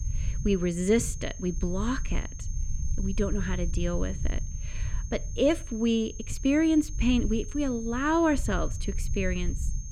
We resist it, we block it. We don't know how to deal with it. But if we experience pain, we, if we allow ourselves to experience